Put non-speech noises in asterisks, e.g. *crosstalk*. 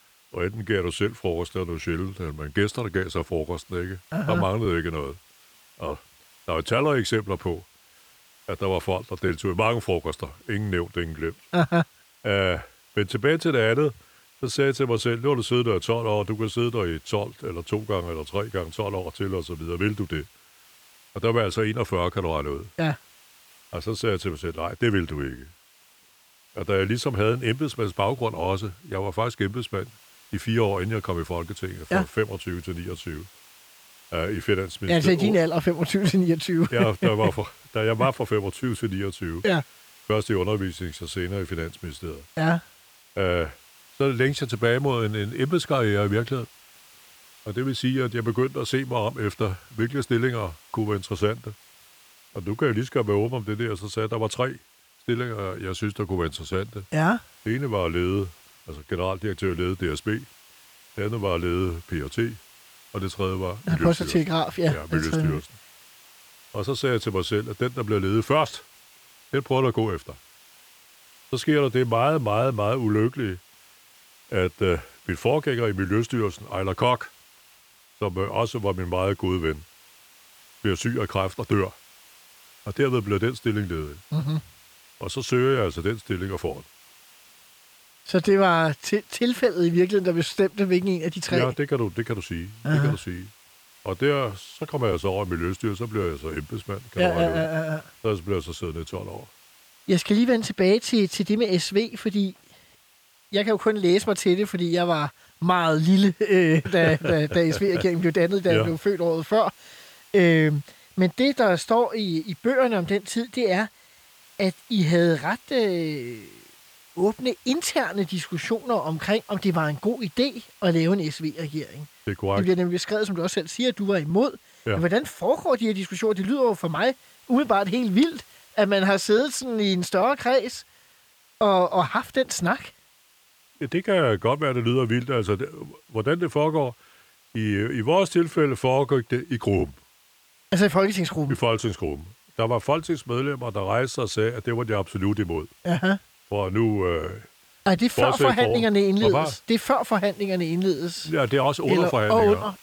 Og enten gav du selv frokost, eller du sjældent, eller man der gav sig frokosten, ikke? Aha. Der manglede ikke noget. Og der er jo taler eksempler på, at der var folk, der deltog i mange frokoster. Ingen nævnt, ingen glemt. Uh, men tilbage til det andet, så sagde jeg til mig selv, nu har du siddet der i 12 år, du kan sidde der i 12, eller to gange, eller tre gange, 12 år til, og så videre. Vil du det? Og der var altså 41, kan du regne ud. Ja. Og så sagde jeg til mig selv, nej, det vil du ikke. Og da jeg ligesom havde en embedsmands baggrund også, jeg var faktisk embedsmand, i fire år, inden jeg kom i Folketinget, fra ja. 25 til 29, uh, i finansministeriet. Altså ja, i din alder, 25 til 29. *laughs* ja, da jeg, var fra, da jeg var fra 25 til 29, ja. først i undervisning, så senere i finansministeriet. Ja. Uh, så er det jeg tilbage mod en, en embedskarriere i virkeligheden. Og det vil sige, at jeg begyndte at se mig om, efter hvilke stillinger kunne være interessante. Og nu kan jeg lige skabe være om det der, så sagde at der var tre stillinger, jeg synes, der kunne være interessante. Ja. Det ene var at lede altså generaldirektør ledede DSB, det andet var ledet PRT, og det tredje var Miljøstyrelsen. Også tilgraf, ja, ja, Miljøstyrelsen. Og så sagde jeg til mig selv, at den, der blev ledet først, den prøver jeg at gå efter. Så sker der det meget, meget, meget ulykkelige, at uh, min forgænger i Miljøstyrelsen, Ejler Kok, som også var min meget gode ven, bliver syg af kræft og dør. Og derved bliver den stilling ledet. Mm-hmm. Og så søger jeg altså den stilling og får den. Så det var tilfældet i virkeligheden, der bestemte, hvilken en af de tre? Ja, det kan du, det kan du sige. Aha. Det kan du sige. Og der, så kommer jeg så over i Miljøstyret, så bliver jeg så embedsmand. Kan ja, ja, ja, ja. Så bliver jeg så siddende i 12 år. Jeg skal lige vende tilbage til, til det med SV, fordi jeg kan jo kun læse mig til det, fordi jeg var meget lille, øh, da, da, da sv regeringen blev dannet, da jeg ja. blev født året før. Øh, men det, der står i, i bøgerne om den tid, det er, at I havde ret... Øh, åbne interne diskussioner omkring, om det var en god idé at lave en SV-regering. Det er korrekt. Det bliver nemlig beskrevet, som du også selv siger, at du var imod. Ja. Men hvordan foregår de her diskussioner? Det lyder jo for mig umiddelbart helt vildt, at man har siddet sådan i en større kreds og, og haft den snak. det kan godt være, det lyder vildt. Altså, det, hvordan det foregår? I, I vores tilfælde foregår det i gruppen. Altså i folketingsgruppen? I folketingsgruppen. Der var folketingsmedlemmer, der rejste sig og sagde, at det var de absolut imod. Aha for at nu... Øh, Ej, det er det for før forhandlingerne indledes? Hvad? det er før forhandlingerne indledes. Ja, det er også under Eller, forhandlinger. Og under.